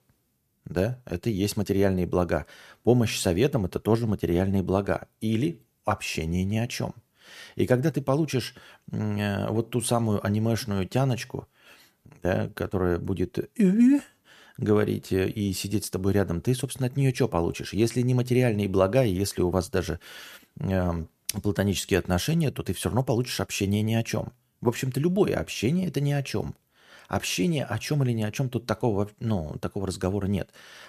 Да, это и есть материальные блага. Помощь советам – это тоже материальные блага. Или общение ни о чем. И когда ты получишь вот ту самую анимешную тяночку, да, которая будет говорить и сидеть с тобой рядом, ты, собственно, от нее что получишь? Если не материальные блага, если у вас даже платонические отношения, то ты все равно получишь общение ни о чем. В общем-то, любое общение – это ни о чем. Общение о чем или не о чем, тут такого, ну, такого разговора нет.